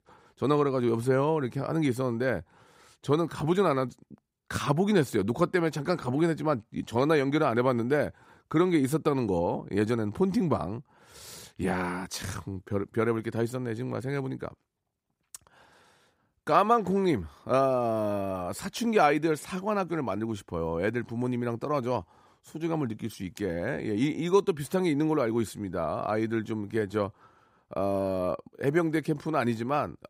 전화 걸어가지고 여보세요. 이렇게 하는 게 있었는데, 저는 가보진 않았... 가보긴 했어요. 녹화 때문에 잠깐 가보긴 했지만 전화 연결을 안 해봤는데, 그런 게 있었다는 거. 예전엔 폰팅방. 야참별 별해볼 게다 있었네 지금 생각해 보니까 까만 콩님 어, 사춘기 아이들 사관학교를 만들고 싶어요. 애들 부모님이랑 떨어져 소중함을 느낄 수 있게. 예, 이, 이것도 비슷한 게 있는 걸로 알고 있습니다. 아이들 좀 이렇게 저 어, 해병대 캠프는 아니지만